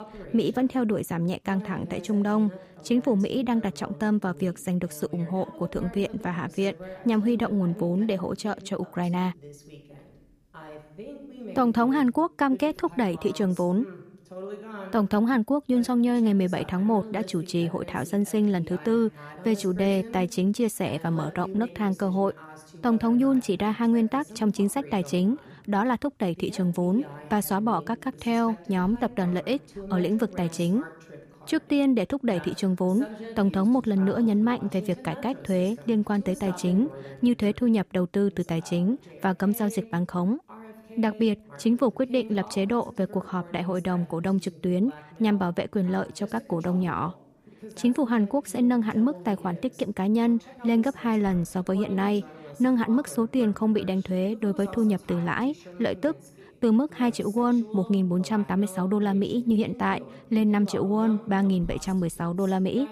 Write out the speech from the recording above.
Mỹ vẫn theo đuổi giảm nhẹ căng thẳng tại Trung Đông. Chính phủ Mỹ đang đặt trọng tâm vào việc giành được sự ủng hộ của Thượng viện và Hạ viện nhằm huy động nguồn vốn để hỗ trợ cho Ukraine. Tổng thống Hàn Quốc cam kết thúc đẩy thị trường vốn Tổng thống Hàn Quốc Yoon Song Nhoi ngày 17 tháng 1 đã chủ trì hội thảo dân sinh lần thứ tư về chủ đề tài chính chia sẻ và mở rộng nước thang cơ hội Tổng thống Yoon chỉ ra hai nguyên tắc trong chính sách tài chính, đó là thúc đẩy thị trường vốn và xóa bỏ các các theo nhóm tập đoàn lợi ích ở lĩnh vực tài chính. Trước tiên để thúc đẩy thị trường vốn, Tổng thống một lần nữa nhấn mạnh về việc cải cách thuế liên quan tới tài chính, như thuế thu nhập đầu tư từ tài chính và cấm giao dịch bán khống. Đặc biệt, chính phủ quyết định lập chế độ về cuộc họp đại hội đồng cổ đông trực tuyến nhằm bảo vệ quyền lợi cho các cổ đông nhỏ. Chính phủ Hàn Quốc sẽ nâng hạn mức tài khoản tiết kiệm cá nhân lên gấp 2 lần so với hiện nay nâng hạn mức số tiền không bị đánh thuế đối với thu nhập từ lãi, lợi tức từ mức 2 triệu won 1486 đô la Mỹ như hiện tại lên 5 triệu won 3716 đô la Mỹ.